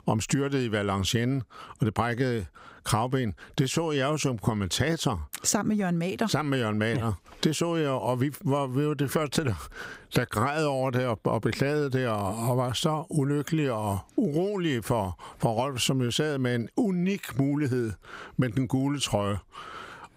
om styrtet i Valenciennes, og det brækkede kravben, det så jeg jo som kommentator. Sammen med Jørgen Mader. Ja. Det så jeg, og vi var jo vi var, vi var det først til at der græd over det og beklagede det og var så ulykkelig og urolig for for Rolf, som jo sad med en unik mulighed med den gule trøje,